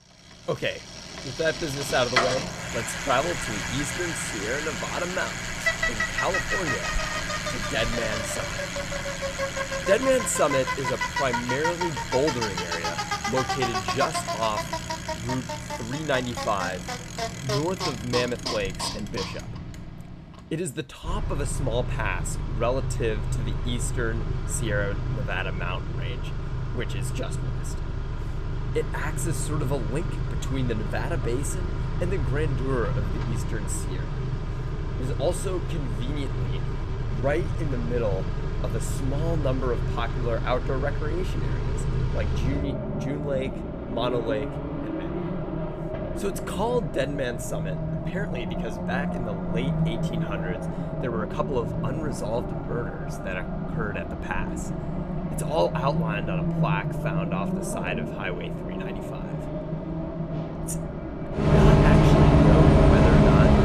okay with that business out of the way, let's travel to the eastern Sierra Nevada mountains in California to Deadman Summit. Deadman Summit is a primarily bouldering area located just off Route 395 north of Mammoth Lakes and Bishop. It is the top of a small pass relative to the eastern Sierra Nevada mountain range, which is just west. It acts as sort of a link between the Nevada Basin and the grandeur of the Eastern Sierra. It is also conveniently right in the middle of a small number of popular outdoor recreation areas like June Lake, Mono Lake, and Mammoth. So it's called Dead Man's Summit apparently because back in the late 1800s there were a couple of unresolved murders that occurred at the pass it's all outlined on a plaque found off the side of highway 395. it's not actually known whether or not